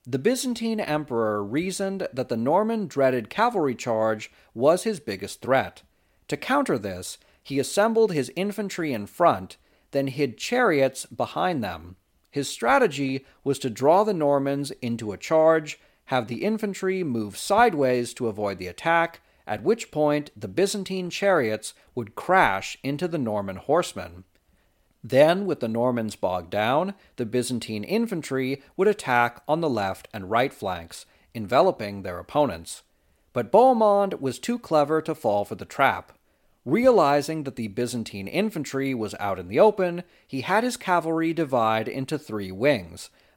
The Byzantine Emperor reasoned that the Norman dreaded cavalry charge was his biggest threat. To counter this, he assembled his infantry in front, then hid chariots behind them. His strategy was to draw the Normans into a charge, have the infantry move sideways to avoid the attack, at which point the Byzantine chariots would crash into the Norman horsemen. Then, with the Normans bogged down, the Byzantine infantry would attack on the left and right flanks, enveloping their opponents. But Beaumont was too clever to fall for the trap. Realizing that the Byzantine infantry was out in the open, he had his cavalry divide into three wings,